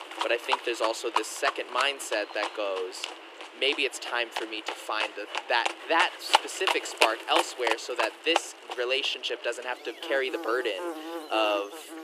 but I think there's also this second mindset that goes maybe it's time for me to find a, that that specific spark elsewhere so that this relationship doesn't have to carry the burden of